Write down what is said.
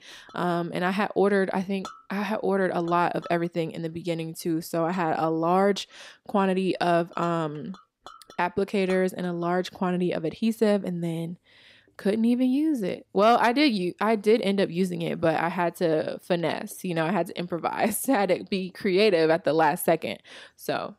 Um, and I had ordered, I think I had ordered a lot of everything in the beginning, too. So I had a large quantity of um applicators and a large quantity of adhesive and then couldn't even use it well i did you i did end up using it but i had to finesse you know i had to improvise had to be creative at the last second so